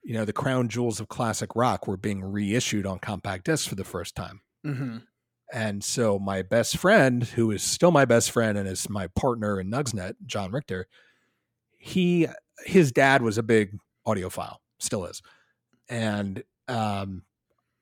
you know the crown jewels of classic rock were being reissued on compact disc for the first time mm-hmm. and so my best friend who is still my best friend and is my partner in nugsnet john richter he his dad was a big audiophile still is and um